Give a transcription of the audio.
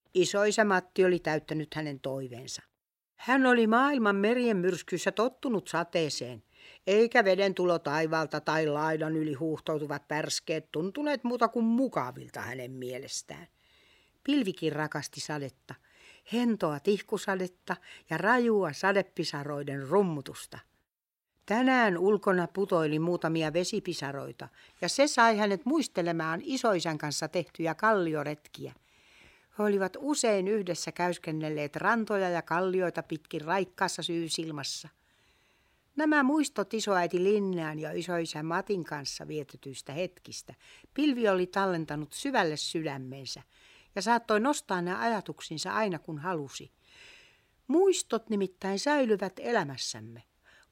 Isoisa Matti oli täyttänyt hänen toiveensa. Hän oli maailman merien myrskyissä tottunut sateeseen, eikä veden tulo taivalta tai laidan yli huuhtoutuvat pärskeet tuntuneet muuta kuin mukavilta hänen mielestään. Pilvikin rakasti sadetta, hentoa tihkusadetta ja rajua sadepisaroiden rummutusta. Tänään ulkona putoili muutamia vesipisaroita ja se sai hänet muistelemaan isoisän kanssa tehtyjä kallioretkiä. He olivat usein yhdessä käyskennelleet rantoja ja kallioita pitkin raikkaassa syysilmassa. Nämä muistot isoäiti Linnean ja isoisen Matin kanssa vietetyistä hetkistä pilvi oli tallentanut syvälle sydämmeensä ja saattoi nostaa ne ajatuksinsa aina kun halusi. Muistot nimittäin säilyvät elämässämme